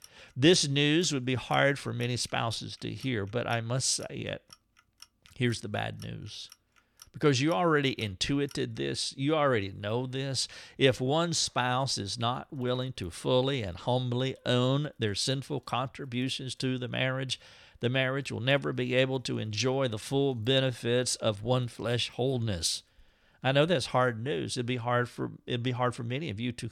this news would be hard for many spouses to hear but i must say it here's the bad news because you already intuited this you already know this if one spouse is not willing to fully and humbly own their sinful contributions to the marriage the marriage will never be able to enjoy the full benefits of one flesh wholeness. i know that's hard news it'd be hard for it'd be hard for many of you to